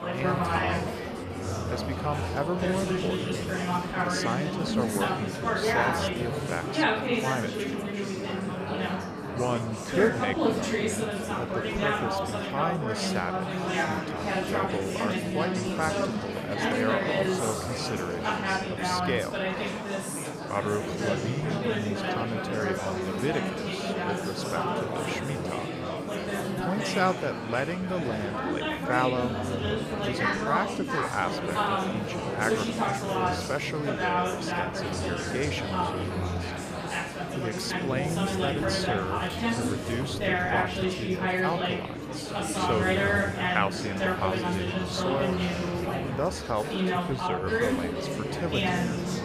and time has become ever more important as scientists are working to assess the effects of climate change. One could make the argument. That the purpose behind the Sabbath, Shmita, and Yovel are quite practical, as they are also considerations of scale. Baruch Levine, in his commentary on Leviticus, with respect to the Shmita, points out that letting the land lay fallow was a practical aspect of ancient agriculture, especially where extensive irrigation was utilized. He explains that it served to reduce the quantity of alkalines, sodium, and calcium deposited in the soil, and thus helped to preserve the land's fertility.